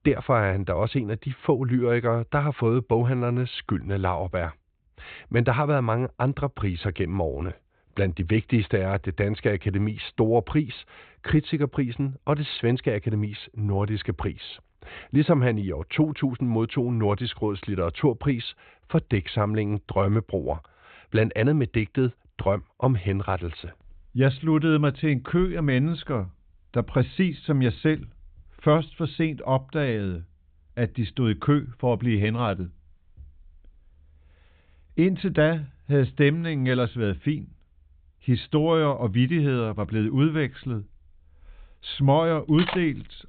Derfor er han da også en af de få lyrikere, der har fået boghandlernes skyldne laverbær. Men der har været mange andre priser gennem årene. Blandt de vigtigste er det danske akademis store pris, kritikerprisen og det svenske akademis nordiske pris. Ligesom han i år 2000 modtog Nordisk Råds litteraturpris for dæksamlingen Drømmebroer. Blandt andet med digtet Drøm om henrettelse. Jeg sluttede mig til en kø af mennesker, der præcis som jeg selv, først for sent opdagede, at de stod i kø for at blive henrettet. Indtil da havde stemningen ellers været fin. Historier og vidtigheder var blevet udvekslet. Smøger uddelt